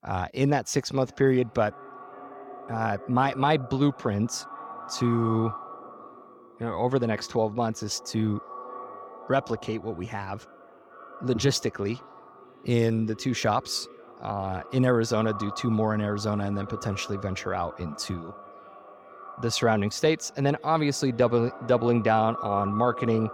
in that six month period. But uh, my my blueprint to you know over the next twelve months is to replicate what we have. Logistically, in the two shops uh, in Arizona, do two more in Arizona, and then potentially venture out into the surrounding states. And then obviously double, doubling down on marketing